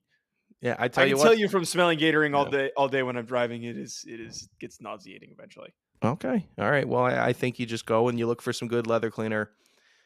yeah, I tell you, I can what. tell you from smelling gatoring all yeah. day, all day when I'm driving, it is, it is gets nauseating eventually. Okay, all right. Well, I, I think you just go and you look for some good leather cleaner,